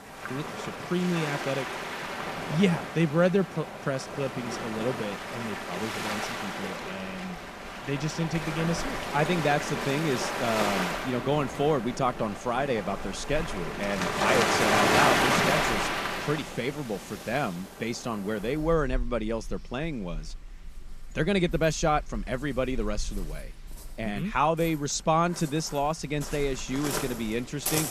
supremely athletic. Yeah, they've read their pr- press clippings a little bit and they probably hit on some people and they just didn't take the game as serious. I think that's the thing is, um, you know, going forward, we talked on Friday about their schedule and I had said out loud their schedule's pretty favorable for them based on where they were and everybody else they're playing was. They're going to get the best shot from everybody the rest of the way. And mm-hmm. how they respond to this loss against ASU is gonna be interesting.